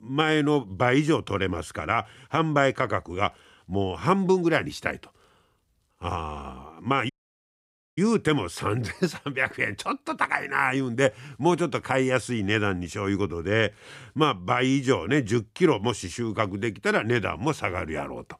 前の倍以上取れますから、販売価格がもう半分ぐらいにしたいと。あまあ、言うても3300円、ちょっと高いなあうんでもうちょっと買いやすい値段にしよういうことで、まあ倍以上ね、1 0キロもし収穫できたら値段も下がるやろうと